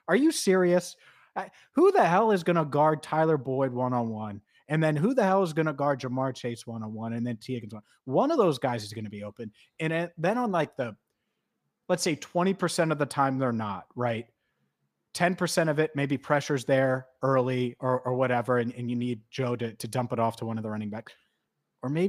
are you serious? Who the hell is going to guard Tyler Boyd one on one? And then who the hell is going to guard Jamar Chase one on one? And then T. Higgins, on. one of those guys is going to be open. And then on like the, let's say 20% of the time, they're not, right? 10% of it, maybe pressure's there early or, or whatever. And, and you need Joe to, to dump it off to one of the running backs. Or